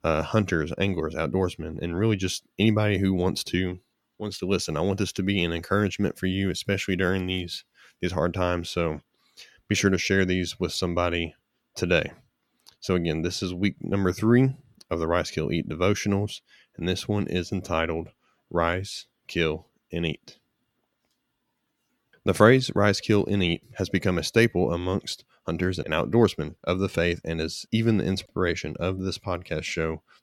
uh, hunters anglers outdoorsmen and really just anybody who wants to wants to listen i want this to be an encouragement for you especially during these these hard times so be sure to share these with somebody today so again this is week number three of the rise kill eat devotionals and this one is entitled rise kill and eat the phrase, rise, kill, and eat, has become a staple amongst hunters and outdoorsmen of the faith and is even the inspiration of this podcast show,